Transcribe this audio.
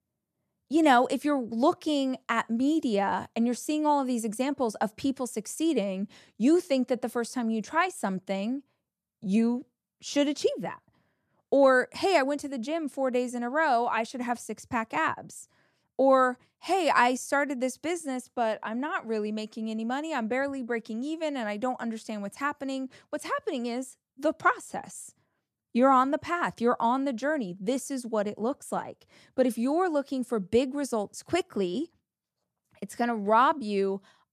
You know, if you're looking at media and you're seeing all of these examples of people succeeding, you think that the first time you try something, you should achieve that. Or, hey, I went to the gym four days in a row. I should have six pack abs. Or, hey, I started this business, but I'm not really making any money. I'm barely breaking even and I don't understand what's happening. What's happening is the process. You're on the path, you're on the journey. This is what it looks like. But if you're looking for big results quickly, it's going to rob you